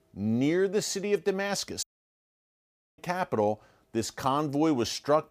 near the city of Damascus, capital, this convoy was struck